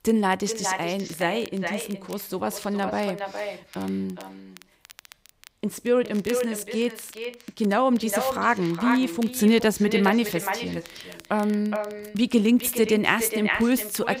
dann lade ich dich ein, sei in diesem Kurs sowas von dabei. In Spirit and Business geht es genau um diese Fragen. Wie funktioniert das mit dem Manifestieren? Wie gelingt es dir, den ersten Impuls zu